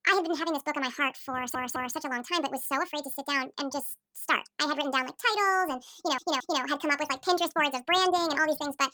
i had been having this book on my heart for such a long time but was so afraid to sit down and just start i had written down like titles and you know had come up with like pinterest boards of branding and all these things but